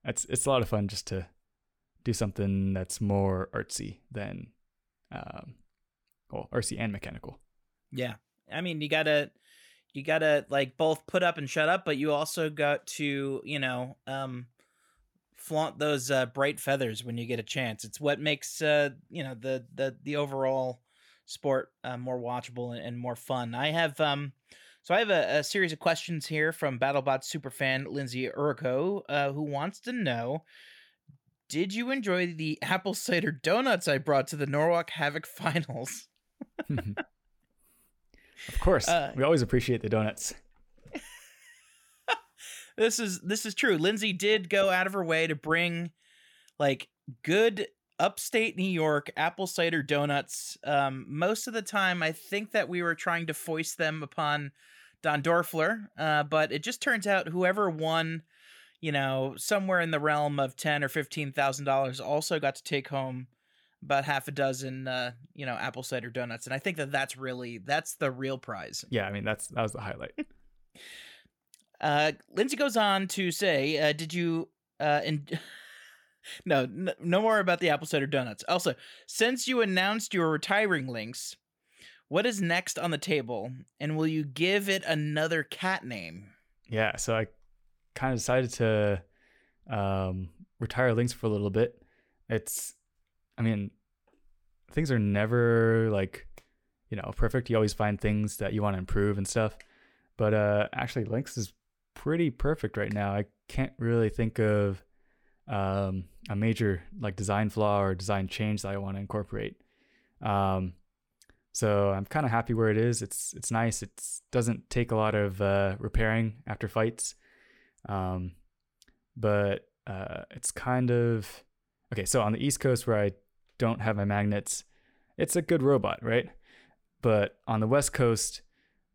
it's it's a lot of fun just to. Do something that's more artsy than um well, artsy and mechanical. Yeah. I mean you gotta you gotta like both put up and shut up, but you also got to, you know, um flaunt those uh, bright feathers when you get a chance. It's what makes uh you know the the the overall sport uh, more watchable and, and more fun. I have um so I have a, a series of questions here from BattleBot super fan Lindsay Urco, uh, who wants to know did you enjoy the apple cider donuts i brought to the norwalk havoc finals of course uh, we always appreciate the donuts this is this is true lindsay did go out of her way to bring like good upstate new york apple cider donuts um, most of the time i think that we were trying to foist them upon don dorfler uh, but it just turns out whoever won you know, somewhere in the realm of 10 or $15,000 also got to take home about half a dozen, uh, you know, apple cider donuts. And I think that that's really, that's the real prize. Yeah. I mean, that's, that was the highlight. uh, Lindsay goes on to say, uh, did you, uh, in- and no, n- no more about the apple cider donuts. Also, since you announced your retiring links, what is next on the table? And will you give it another cat name? Yeah. So I, kind of decided to um, retire links for a little bit it's i mean things are never like you know perfect you always find things that you want to improve and stuff but uh, actually links is pretty perfect right now i can't really think of um, a major like design flaw or design change that i want to incorporate um, so i'm kind of happy where it is it's it's nice it doesn't take a lot of uh, repairing after fights um, but, uh, it's kind of, okay. So on the East coast where I don't have my magnets, it's a good robot, right? But on the West coast